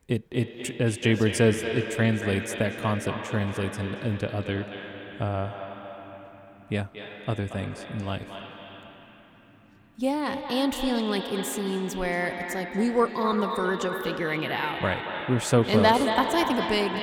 it it as Jaybird says, it translates that concept translates in, into other, uh yeah, other things in life. Yeah, and feeling like in scenes where it's like we were on the verge of figuring it out, right. We we're so close, and that's that's I think a big.